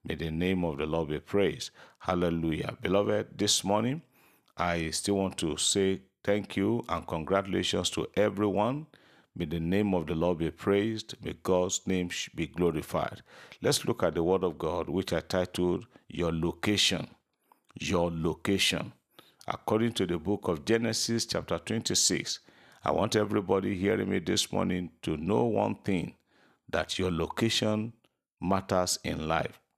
May the name of the Lord be praised. Hallelujah. Beloved, this morning I still want to say thank you and congratulations to everyone. May the name of the Lord be praised. May God's name be glorified. Let's look at the Word of God, which I titled Your Location. Your Location. According to the book of Genesis, chapter 26, I want everybody hearing me this morning to know one thing that your location matters in life.